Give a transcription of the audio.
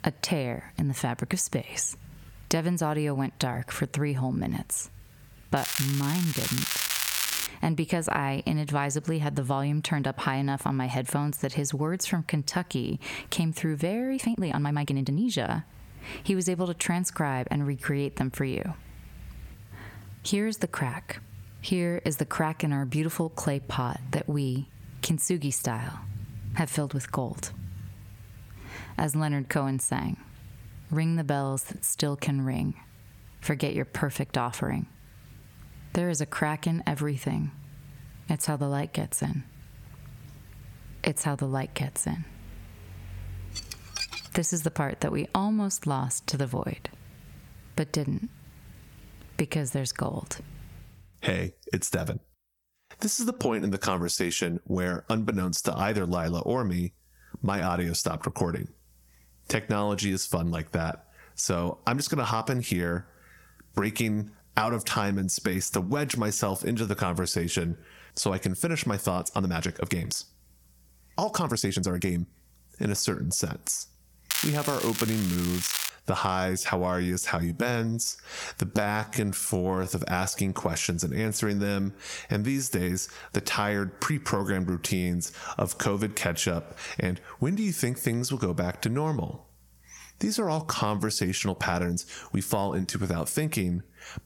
a tear in the fabric of space, Devin's audio went dark for three whole minutes, but mine didn't. And because I inadvisably had the volume turned up high enough on my headphones that his words from Kentucky came through very faintly on my mic in Indonesia, he was able to transcribe and recreate them for you. Here is the crack. Here is the crack in our beautiful clay pot that we, Kintsugi style, have filled with gold. As Leonard Cohen sang, Ring the bells that still can ring. Forget your perfect offering. There is a crack in everything. It's how the light gets in. It's how the light gets in. This is the part that we almost lost to the void, but didn't, because there's gold. Hey, it's Devin. This is the point in the conversation where, unbeknownst to either Lila or me, my audio stopped recording. Technology is fun like that. So I'm just going to hop in here, breaking. Out of time and space to wedge myself into the conversation, so I can finish my thoughts on the magic of games. All conversations are a game, in a certain sense. We have our opening moves, the highs, how are yous, how you bends, the back and forth of asking questions and answering them, and these days the tired pre-programmed routines of COVID catch-up and when do you think things will go back to normal? These are all conversational patterns we fall into without thinking,